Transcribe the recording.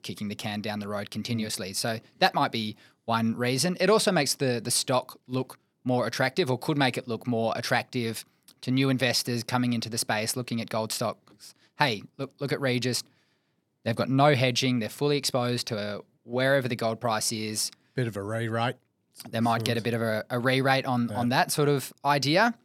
kicking the can down the road continuously so that might be one reason it also makes the the stock look more attractive or could make it look more attractive to new investors coming into the space looking at gold stocks hey look look at Regis They've got no hedging. They're fully exposed to a, wherever the gold price is. Bit of a re-rate. They might get a bit of a, a re-rate on yeah. on that sort of idea.